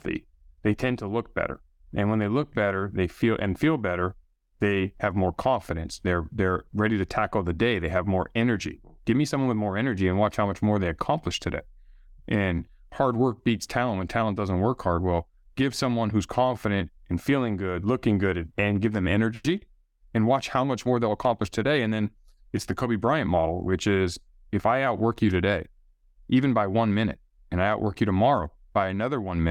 they tend to look better. And when they look better, they feel and feel better. They have more confidence. They're they're ready to tackle the day. They have more energy. Give me someone with more energy, and watch how much more they accomplish today. And hard work beats talent when talent doesn't work hard. Well, give someone who's confident and feeling good, looking good, and give them energy and watch how much more they'll accomplish today. And then it's the Kobe Bryant model, which is if I outwork you today, even by one minute, and I outwork you tomorrow by another one